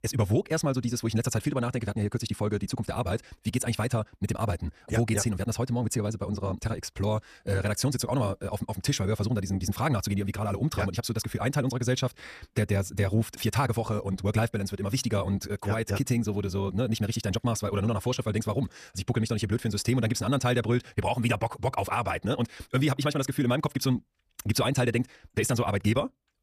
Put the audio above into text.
Es überwog erstmal so dieses, wo ich in letzter Zeit viel darüber nachdenke, wir hatten ja hier kürzlich die Folge Die Zukunft der Arbeit. Wie geht es eigentlich weiter mit dem Arbeiten? Ja, wo geht es ja. hin? Und wir hatten das heute Morgen witzigerweise bei unserer Terra-Explore-Redaktionssitzung äh, auch nochmal äh, auf, auf dem Tisch, weil wir versuchen, da diesen, diesen Fragen nachzugehen, die irgendwie gerade alle umtreiben. Ja. Und ich habe so das Gefühl, ein Teil unserer Gesellschaft... Der, der, der ruft vier Tage Woche und Work-Life-Balance wird immer wichtiger und äh, Quiet ja, ja. Kitting, so wo du so ne, nicht mehr richtig deinen Job machst weil, oder nur noch nach Vorschrift, weil du denkst, warum? Also ich buckel mich doch nicht hier blöd für ein System und dann gibt es einen anderen Teil, der brüllt, wir brauchen wieder Bock, Bock auf Arbeit. Ne? Und irgendwie habe ich manchmal das Gefühl, in meinem Kopf gibt so es ein, so einen Teil, der denkt, der ist dann so Arbeitgeber